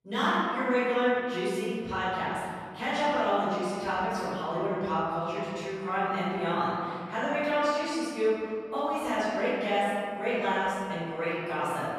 Not your regular juicy podcast. Catch up on all the juicy topics from Hollywood and pop culture to true crime and beyond. Heather McDonald's Juicy Scoop always has great guests. Great laughs and great gossip.